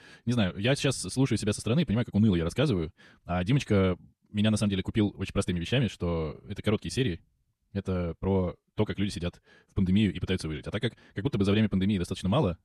не знаю. Я сейчас слушаю себя со стороны и понимаю, как уныло я рассказываю. А Димочка меня на самом деле купил очень простыми вещами, что это короткие серии. Это про то, как люди сидят пандемию и пытаются выжить. А так как, как будто бы за время пандемии достаточно мало